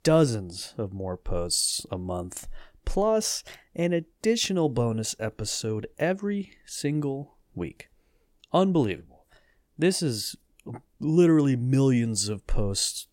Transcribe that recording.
dozens of more posts a month plus an additional bonus episode every single week unbelievable this is literally millions of posts